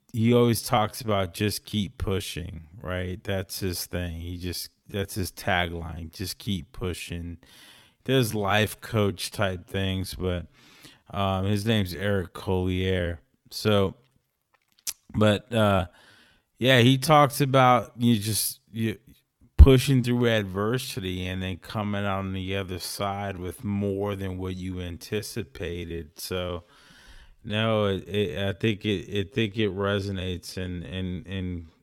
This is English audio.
he he always talks about just keep pushing, right? That's his thing. He just that's his tagline: just keep pushing. He does life coach type things, but um, his name's Eric Collier. So, but uh, yeah, he talks about you just pushing through adversity and then coming out on the other side with more than what you anticipated. So, no, it, I think it I think it resonates, and and and